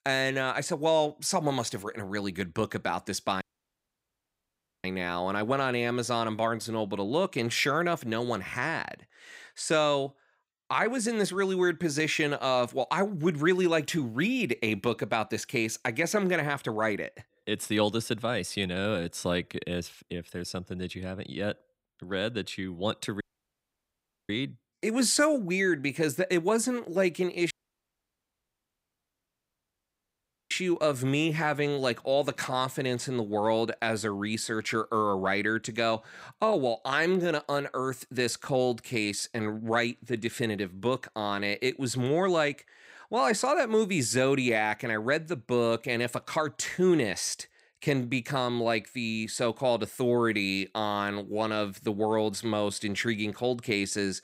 And uh, I said, well, someone must have written a really good book about this by now. And I went on Amazon and Barnes and Noble to look, and sure enough, no one had. So i was in this really weird position of well i would really like to read a book about this case i guess i'm gonna have to write it it's the oldest advice you know it's like if if there's something that you haven't yet read that you want to read it was so weird because it wasn't like an issue of me having like all the confidence in the world as a researcher or a writer to go oh well i'm gonna unearth this cold case and write the definitive book on it it was more like well, I saw that movie Zodiac and I read the book. And if a cartoonist can become like the so called authority on one of the world's most intriguing cold cases,